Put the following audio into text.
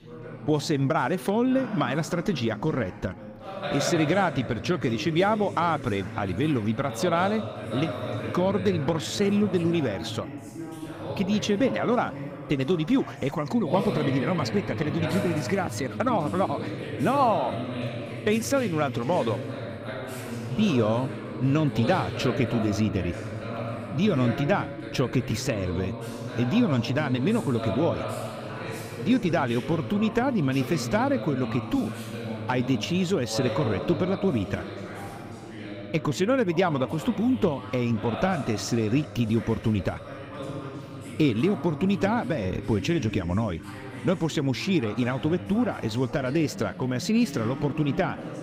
Può sembrare folle, ma è la strategia corretta. Essere grati per ciò che riceviamo apre a livello vibrazionale le corde, il borsello dell'universo, che dice: Bene, allora. Te ne do di più, e qualcuno qua potrebbe dire: No, ma aspetta, te ne do di più delle disgrazie. Ma no, no, no, no, pensalo in un altro modo. Dio non ti dà ciò che tu desideri. Dio non ti dà ciò che ti serve. E Dio non ci dà nemmeno quello che vuoi. Dio ti dà le opportunità di manifestare quello che tu hai deciso essere corretto per la tua vita. Ecco, se noi le vediamo da questo punto, è importante essere ricchi di opportunità. E le opportunità, beh, poi ce le giochiamo noi. Noi possiamo uscire in autovettura e svoltare a destra come a sinistra, l'opportunità